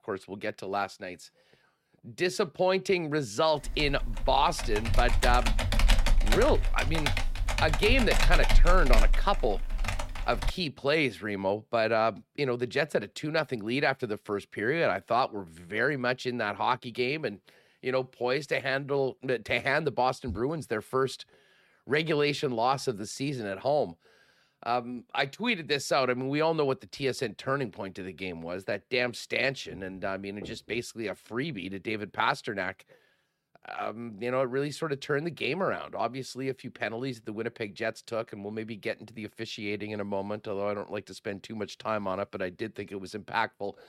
course, we'll get to last night's disappointing result in Boston. But um, real, I mean, a game that kind of turned on a couple of key plays. Remo, but um, you know, the Jets had a two nothing lead after the first period. I thought we're very much in that hockey game, and you know, poised to handle to hand the Boston Bruins their first regulation loss of the season at home. Um, I tweeted this out. I mean, we all know what the TSN turning point of the game was that damn stanchion. And I mean, it just basically a freebie to David Pasternak. Um, you know, it really sort of turned the game around. Obviously, a few penalties that the Winnipeg Jets took, and we'll maybe get into the officiating in a moment, although I don't like to spend too much time on it, but I did think it was impactful